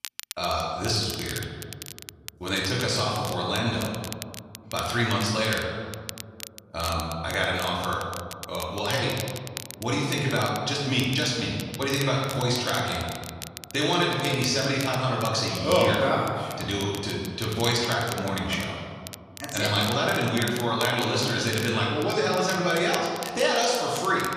uh, this is weird when they took us off of orlando about three months later um, i got an offer uh, well hey what do you think about just me just me what do you think about voice tracking they wanted to pay me 7500 bucks a year oh, gosh to do to to voice track the morning oh, show that's and i'm like well that'd have been weird for orlando listeners they'd have been like well where the hell is everybody else they had us for free